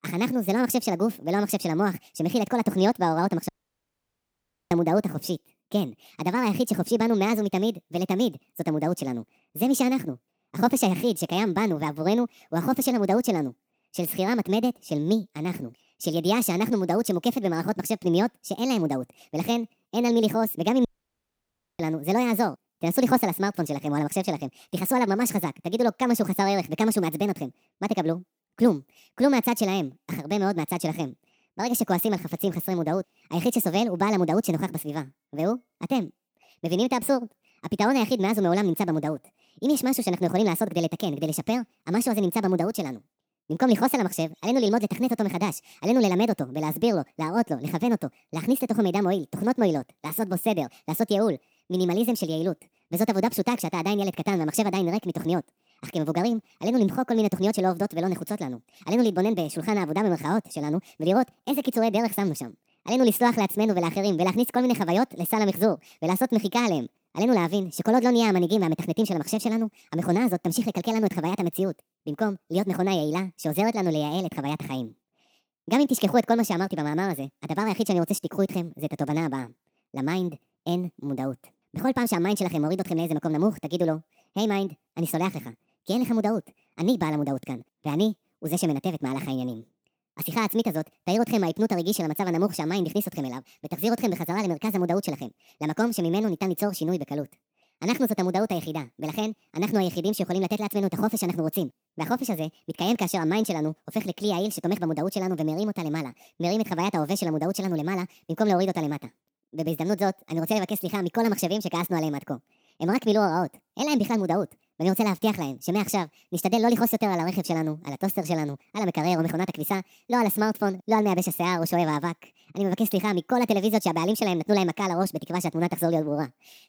אך אנחנו זה לא המחשב של הגוף ולא המחשב של המוח שמכיל את כל התוכניות וההוראות המחשבתיות המודעות החופשית. כן, הדבר היחיד שחופשי בנו מאז ומתמיד ולתמיד זאת המודעות שלנו. זה מי שאנחנו. החופש היחיד שקיים בנו ועבורנו הוא החופש של המודעות שלנו. של זכירה מתמדת של מי אנחנו. של ידיעה שאנחנו מודעות שמוקפת במערכות מחשב פנימיות שאין להן מודעות. ולכן, אין על מי לכעוס, וגם אם שלנו, זה לא יעזור. תנסו לכעוס על הסמארטפון שלכם או על המחשב שלכם. תכעסו עליו ממש חזק. תגידו לו כמה שהוא חסר ערך וכמה שהוא מעצבן אתכם. מה תקבלו? כלום. כלום מהצד שלהם, אך הרבה מאוד מהצד שלכם. ברגע שכועסים על חפצים חסרי מודעות, היחיד שסובל הוא בעל המודעות שנוכח בסביבה. והוא? אתם. מבינים את האבסורד? הפתרון היחיד מאז ומעולם נמצא במודעות. אם יש משהו שאנחנו יכולים לעשות כדי לתקן, כדי לשפר, המשהו הזה נמצא במודעות שלנו. במקום לכעוס על המחשב, עלינו ללמוד לתכנת אותו מחדש. עלינו ללמד אותו, ולהסביר לו, להראות לו, לכוון אותו, להכניס לתוכו מידע מועיל, תוכנות מועילות, לעשות בו סדר, לעשות ייעול, מינימליזם של יעילות. וזאת עבודה פשוטה כשאתה עדיין ילד קטן והמחשב עדיין ריק מתוכניות. אך כמבוגרים, עלינו למחוק כל מיני תוכניות שלא עובדות ולא נחוצות לנו. עלינו להתבונן בשולחן העבודה במרכאות שלנו ולראות איזה קיצורי דרך שמנו שם. עלינו לסלוח לעצמנו ולאחרים ולהכניס כל מיני חוויות לסל המחזור ולעשות מחיקה עליהם. עלינו להבין שכל עוד לא נהיה המנהיגים והמתכנתים של המחשב שלנו, המכונה הזאת תמשיך לקלקל לנו את חוויית המציאות, במקום להיות מכונה יעילה שעוזרת לנו לייעל את חוויית החיים. גם אם תשכחו את כל מה שאמרתי במאמר הזה, הדבר היחיד שאני רוצה שתיקחו איתכם זה את התובנה הבאה: למיינד אין מודעות. בכל פעם שהמיינד שלכם מוריד אתכם לאיזה מקום נמוך, תגידו לו, הי hey, מיינד, אני סולח לך, כי אין לך מודעות. אני בעל המודעות כאן, ואני הוא זה שמנתב את מהלך העניינים. השיחה העצמית הזאת תאיר אתכם מההיפנות הרגעי של המצב הנמוך שהמיינד הכניס אתכם אליו, ותחזיר אתכם בחזרה למרכז המודעות שלכם. למקום שממנו ניתן ליצור שינוי בקלות. אנחנו זאת המודעות היחידה, ולכן אנחנו היחידים שיכולים לתת לעצמנו את החופש שאנחנו רוצים. והחופש הזה מתקיים כאשר המיינד שלנו הופך לכלי יעיל שתומך במודעות שלנו ומרים אותה למעלה. מרים את חוויית ההווה של המודעות שלנו למעלה, במקום להוריד אותה למטה. ובהזדמנות זאת, אני רוצה לבקש סליחה מכל המחשבים שכעסנו עליהם עד כה. הם רק מילוא הוראות, אין להם בכלל מודעות. ואני רוצה להבטיח להם שמעכשיו נשתדל לא לכעוס יותר על הרכב שלנו, על הטוסטר שלנו, על המקרר או מכונת הכביסה, לא על הסמארטפון, לא על מייבש השיער או שואב האבק. אני מבקש סליחה מכל הטלוויזיות שהבעלים שלהם נתנו להם מכה על הראש בתקווה שהתמונה תחזור להיות ברורה.